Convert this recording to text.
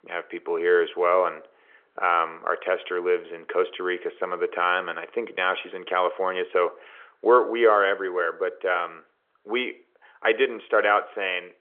have people here as well. And um, our tester lives in Costa Rica some of the time, and I think now she's in California. So we're we are everywhere. But um, we, I didn't start out saying